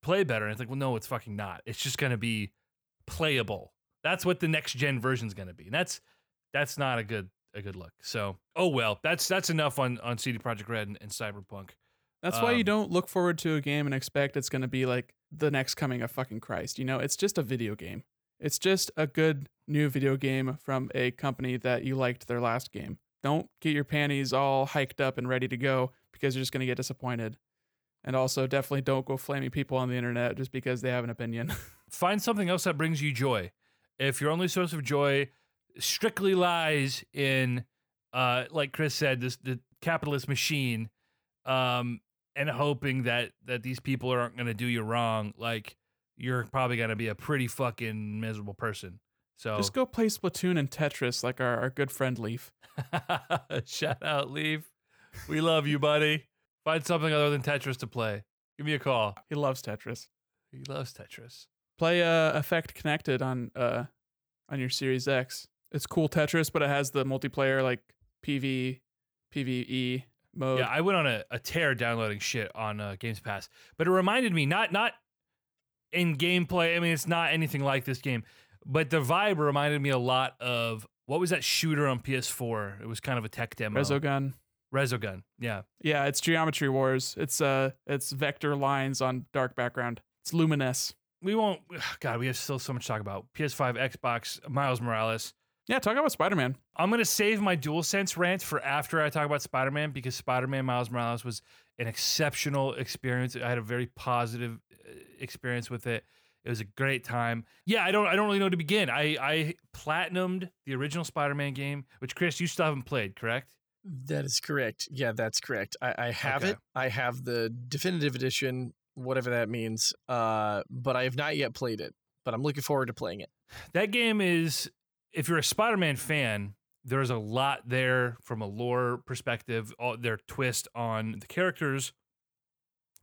play better. And it's like, well, no, it's fucking not. It's just going to be playable. That's what the next gen version is going to be. And that's, that's not a good thing a good look. So, oh well, that's that's enough on on CD Project Red and, and Cyberpunk. That's um, why you don't look forward to a game and expect it's going to be like the next coming of fucking Christ. You know, it's just a video game. It's just a good new video game from a company that you liked their last game. Don't get your panties all hiked up and ready to go because you're just going to get disappointed. And also, definitely don't go flaming people on the internet just because they have an opinion. find something else that brings you joy. If your only source of joy strictly lies in uh like Chris said, this the capitalist machine um and hoping that that these people aren't gonna do you wrong, like you're probably gonna be a pretty fucking miserable person. So just go play Splatoon and Tetris like our, our good friend Leaf. Shout out Leaf. We love you, buddy. Find something other than Tetris to play. Give me a call. He loves Tetris. He loves Tetris. Play uh, Effect Connected on uh on your Series X. It's cool Tetris, but it has the multiplayer like PV, PVE mode. Yeah, I went on a, a tear downloading shit on uh, Games Pass, but it reminded me not not in gameplay. I mean, it's not anything like this game, but the vibe reminded me a lot of what was that shooter on PS4? It was kind of a tech demo. Rezogun. Resogun. Yeah. Yeah. It's Geometry Wars. It's, uh, it's vector lines on dark background. It's luminous. We won't, ugh, God, we have still so much to talk about. PS5, Xbox, Miles Morales. Yeah, talk about Spider Man. I'm gonna save my Dual Sense rant for after I talk about Spider Man because Spider Man Miles Morales was an exceptional experience. I had a very positive experience with it. It was a great time. Yeah, I don't. I don't really know where to begin. I I platinumed the original Spider Man game, which Chris, you still haven't played, correct? That is correct. Yeah, that's correct. I, I have okay. it. I have the definitive edition, whatever that means. Uh, but I have not yet played it. But I'm looking forward to playing it. That game is if you're a spider-man fan there's a lot there from a lore perspective all their twist on the characters